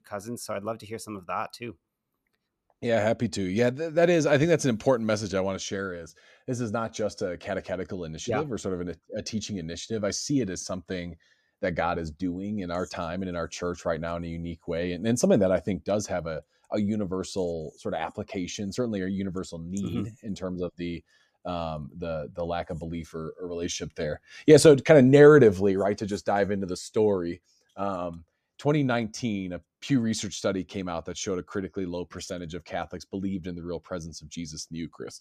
Cousins. So I'd love to hear some of that too. Yeah, happy to yeah th- that is i think that's an important message i want to share is this is not just a catechetical initiative yeah. or sort of an, a teaching initiative i see it as something that god is doing in our time and in our church right now in a unique way and, and something that i think does have a, a universal sort of application certainly a universal need mm-hmm. in terms of the um, the the lack of belief or, or relationship there yeah so kind of narratively right to just dive into the story um 2019 a pew research study came out that showed a critically low percentage of catholics believed in the real presence of jesus in the